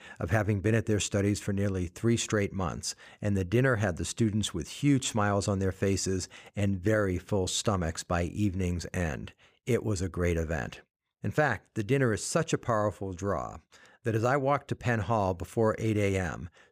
of having been at their studies for nearly three straight months and the dinner had the students with huge smiles on their faces and very full stomachs by evenings end. it was a great event in fact the dinner is such a powerful draw that as i walked to penn hall before eight a m